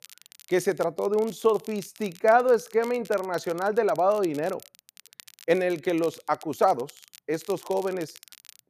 que se trató de un sofisticado esquema internacional de lavado de dinero en el que los acusados, estos jóvenes